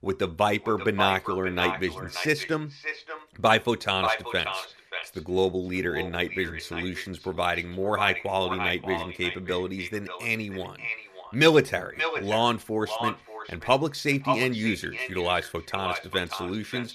with the Viper binocular night vision system by Photonis Defense. It's the global leader in night vision solutions, providing more high quality night vision capabilities than anyone. Military, law enforcement, and public safety end users utilize Photonis Defense solutions